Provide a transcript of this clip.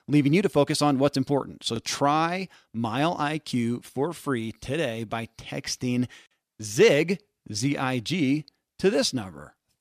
leaving you to focus on what's important. So try MileIQ for free today by texting ZIG Z I G to this number